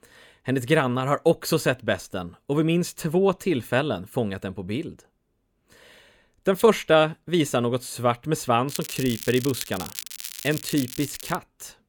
Hennes grannar har också sett besten och vid minst två tillfällen fångat den på bild. Den första visar något svart med svans som kryper i buskarna. En typisk katt.